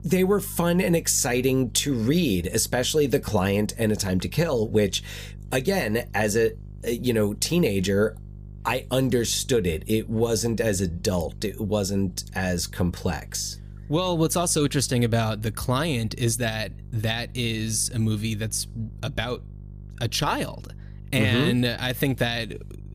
they were fun and exciting to read especially the client and a time to kill which again as a, a you know teenager i understood it it wasn't as adult it wasn't as complex well what's also interesting about the client is that that is a movie that's about a child and mm-hmm. i think that